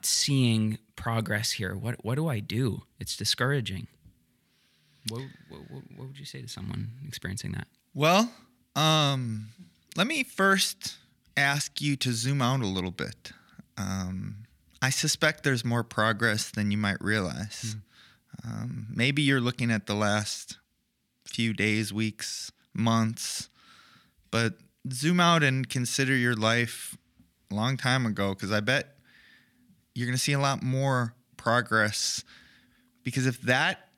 seeing progress here. What What do I do? It's discouraging. What What, what would you say to someone experiencing that? Well, um, let me first ask you to zoom out a little bit. Um, I suspect there's more progress than you might realize. Mm. Um, maybe you're looking at the last few days, weeks, months, but zoom out and consider your life a long time ago, because I bet you're going to see a lot more progress. Because if that